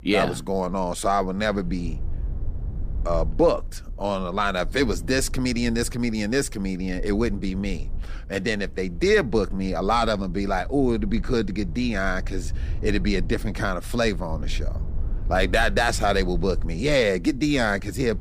yeah. that was going on, so I would never be uh, booked on the lineup. If it was this comedian, this comedian, this comedian, it wouldn't be me. And then if they did book me, a lot of them would be like, "Oh, it'd be good to get Dion because it'd be a different kind of flavor on the show." Like that. That's how they would book me. Yeah, get Dion because